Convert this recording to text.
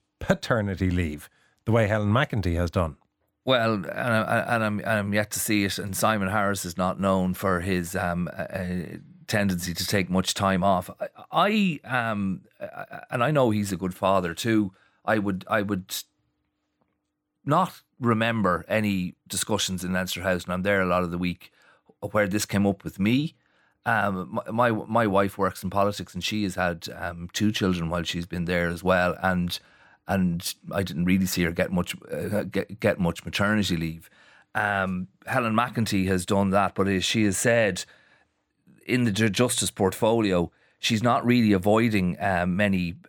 paternity leave, the way Helen McEntee has done. Well, and, I, and I'm, I'm yet to see it, and Simon Harris is not known for his. Um, uh, uh, tendency to take much time off I, I um and i know he's a good father too i would i would not remember any discussions in Leinster house and i'm there a lot of the week where this came up with me um my my wife works in politics and she has had um, two children while she's been there as well and and i didn't really see her get much uh, get, get much maternity leave um helen McEntee has done that but she has said in the justice portfolio, she's not really avoiding um, many